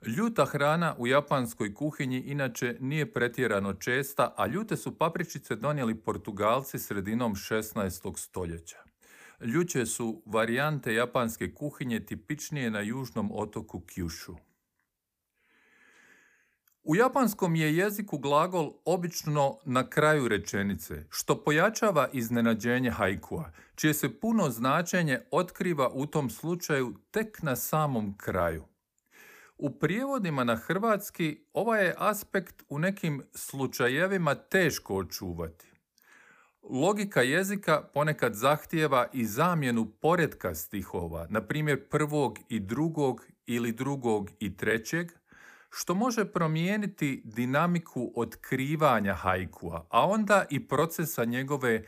Ljuta hrana u japanskoj kuhinji inače nije pretjerano česta, a ljute su papričice donijeli Portugalci sredinom 16. stoljeća. Ljuće su varijante japanske kuhinje tipičnije na južnom otoku Kyushu. U japanskom je jeziku glagol obično na kraju rečenice, što pojačava iznenađenje haikua, čije se puno značenje otkriva u tom slučaju tek na samom kraju. U prijevodima na hrvatski ovaj je aspekt u nekim slučajevima teško očuvati. Logika jezika ponekad zahtijeva i zamjenu poredka stihova, na primjer prvog i drugog ili drugog i trećeg, što može promijeniti dinamiku otkrivanja hajkua, a onda i procesa njegove